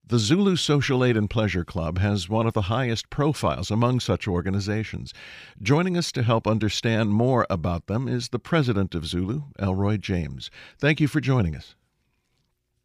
The Zulu Social Aid and Pleasure Club has one of the highest profiles among such organizations. Joining us to help understand more about them is the president of Zulu, Elroy James. Thank you for joining us.